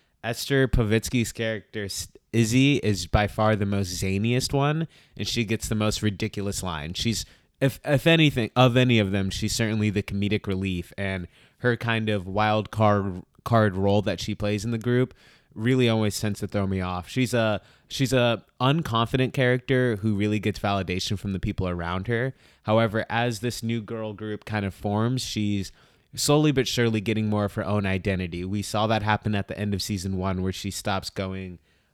Esther Povitsky's character Izzy is by far the most zaniest one, and she gets the most ridiculous line. She's if, if anything, of any of them, she's certainly the comedic relief and her kind of wild card, card role that she plays in the group really always tends to throw me off. She's a she's a unconfident character who really gets validation from the people around her. However, as this new girl group kind of forms, she's slowly but surely getting more of her own identity. We saw that happen at the end of season one where she stops going